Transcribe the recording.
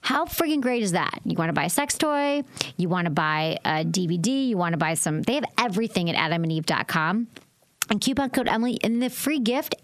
How friggin' great is that? You wanna buy a sex toy, you wanna buy a DVD, you wanna buy some, they have everything at adamandeve.com. And coupon code Emily in the free gift